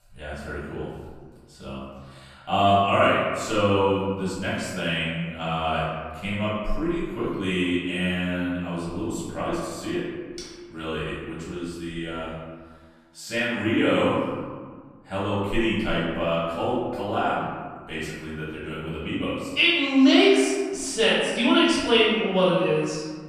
yeah, it's very cool. So, um, all right, so this next thing, uh came up pretty quickly and i was a little surprised to see it really which was the uh, sanrio hello kitty type cult uh, collab basically that they're doing with amiibos it makes sense do you want to explain what it is